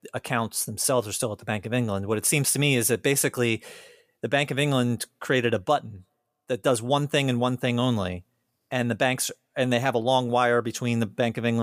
accounts themselves are still at the Bank of England what it seems to me is that basically the Bank of England created a button that does one thing and one thing only and the banks and they have a long wire between the Bank of